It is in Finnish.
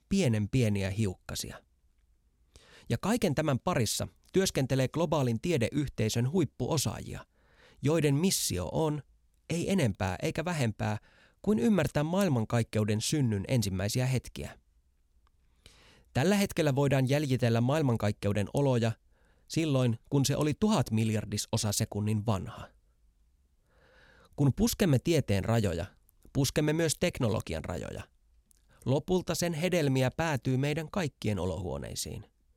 pienen pieniä hiukkasia. Ja kaiken tämän parissa työskentelee globaalin tiedeyhteisön huippuosaajia joiden missio on, ei enempää eikä vähempää kuin ymmärtää maailmankaikkeuden synnyn ensimmäisiä hetkiä. Tällä hetkellä voidaan jäljitellä maailmankaikkeuden oloja silloin, kun se oli tuhat miljardisosa sekunnin vanha. Kun puskemme tieteen rajoja, puskemme myös teknologian rajoja. Lopulta sen hedelmiä päätyy meidän kaikkien olohuoneisiin.